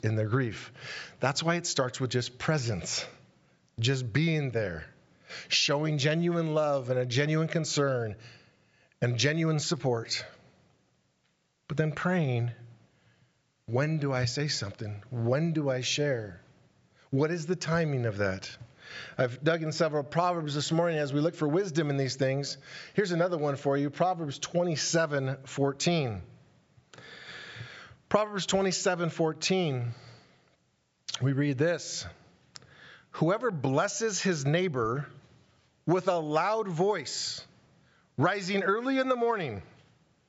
in their grief. That's why it starts with just presence, just being there, showing genuine love and a genuine concern and genuine support, but then praying. When do I say something? When do I share? What is the timing of that? I've dug in several Proverbs this morning as we look for wisdom in these things. Here's another one for you Proverbs 27 14. Proverbs 27 14. We read this Whoever blesses his neighbor with a loud voice, rising early in the morning,